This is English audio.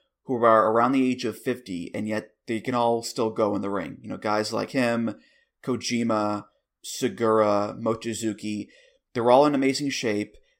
who are around the age of 50 and yet they can all still go in the ring you know guys like him kojima sugura mochizuki they're all in amazing shape.